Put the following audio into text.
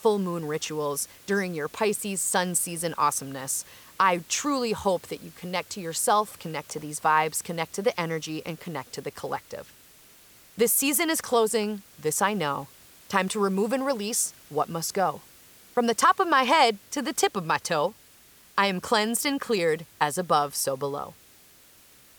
moon rituals, during your Pisces sun season awesomeness. I truly hope that you connect to yourself, connect to these vibes, connect to the energy, and connect to the collective. This season is closing. This I know. Time to remove and release what must go. From the top of my head to the tip of my toe, I am cleansed and cleared as above, so below.